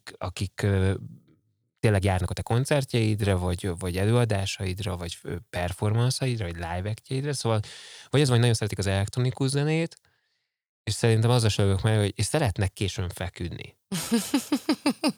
tényleg járnak a te koncertjeidre, vagy, vagy előadásaidra, vagy performanszaidra, vagy live szóval vagy ez vagy nagyon szeretik az elektronikus zenét, és szerintem az a meg, hogy és szeretnek későn feküdni.